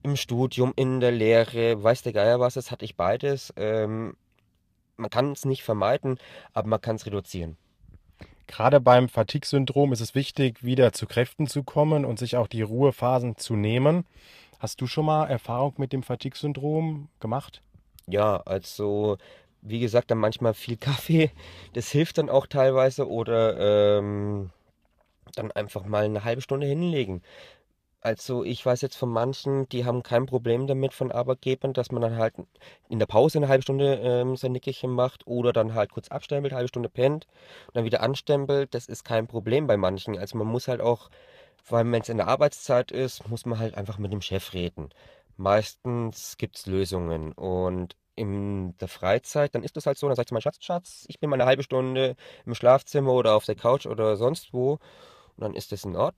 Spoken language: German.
im Studium, in der Lehre, weiß der Geier, was ist, hatte ich beides. Ähm, man kann es nicht vermeiden, aber man kann es reduzieren. Gerade beim Fatigue-Syndrom ist es wichtig, wieder zu Kräften zu kommen und sich auch die Ruhephasen zu nehmen. Hast du schon mal Erfahrung mit dem Fatigue-Syndrom gemacht? Ja, also, wie gesagt, dann manchmal viel Kaffee. Das hilft dann auch teilweise oder ähm, dann einfach mal eine halbe Stunde hinlegen. Also, ich weiß jetzt von manchen, die haben kein Problem damit, von Arbeitgebern, dass man dann halt in der Pause eine halbe Stunde äh, sein so Nickerchen macht oder dann halt kurz abstempelt, eine halbe Stunde pennt, und dann wieder anstempelt. Das ist kein Problem bei manchen. Also, man muss halt auch, vor allem, wenn es in der Arbeitszeit ist, muss man halt einfach mit dem Chef reden. Meistens gibt es Lösungen. Und in der Freizeit, dann ist das halt so, dann sage ich zu meinem Schatz: Schatz, ich bin mal eine halbe Stunde im Schlafzimmer oder auf der Couch oder sonst wo. Dann ist das in